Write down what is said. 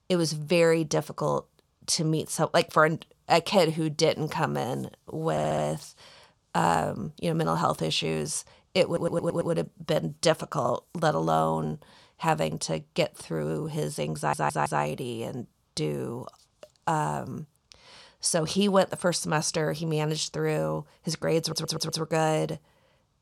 it was very difficult to meet some like for an, a kid who didn't come in with um, you know mental health issues. It would have been difficult, let alone having to get through his anxiety and do. Um, so he went the first semester, he managed through, his grades were good,